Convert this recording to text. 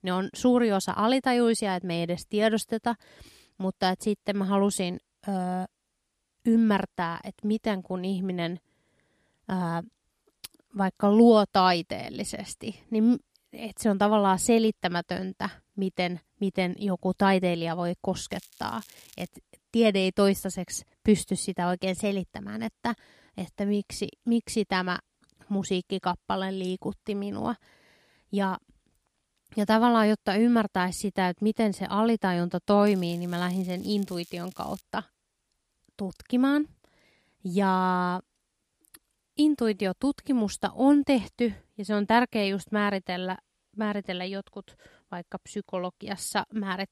Ne on suuri osa alitajuisia, että me ei edes tiedosteta, mutta että sitten mä halusin öö, Ymmärtää, että miten kun ihminen ää, vaikka luo taiteellisesti, niin et se on tavallaan selittämätöntä, miten, miten joku taiteilija voi koskettaa. Et tiede ei toistaiseksi pysty sitä oikein selittämään, että, että miksi, miksi tämä musiikkikappale liikutti minua. Ja, ja tavallaan, jotta ymmärtäisi sitä, että miten se alitajunta toimii, niin mä lähdin sen intuition kautta tutkimaan. Ja intuitiotutkimusta on tehty ja se on tärkeä just määritellä, määritellä, jotkut vaikka psykologiassa